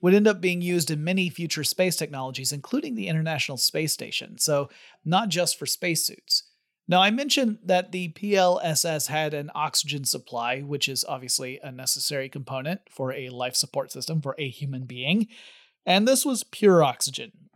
end up being used in many future space technologies, including the International Space Station, so not just for spacesuits. Now, I mentioned that the PLSS had an oxygen supply, which is obviously a necessary component for a life support system for a human being, and this was pure oxygen,